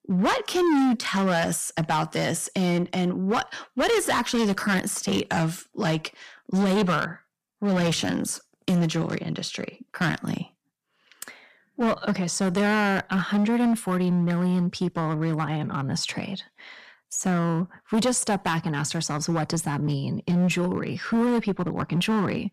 what can you tell us about this and, and what what is actually the current state of like labor relations in the jewelry industry currently? Well, okay, so there are 140 million people reliant on this trade. So if we just step back and ask ourselves, what does that mean in jewelry? Who are the people that work in jewelry?